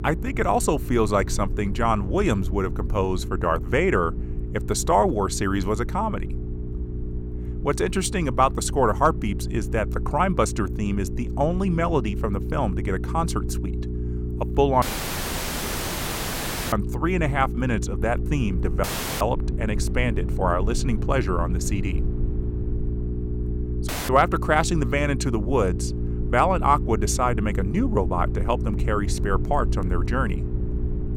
I think it also feels like something John Williams would have composed for Darth Vader if the Star Wars series was a comedy. What's interesting about the score to heartbeeps is that the Crime Buster theme is the only melody from the film to get a concert suite. A full on three and a half minutes of that theme developed and expanded for our listening pleasure on the CD. So after crashing the van into the woods, Val and Aqua decide to make a new robot to help them carry spare parts on their journey.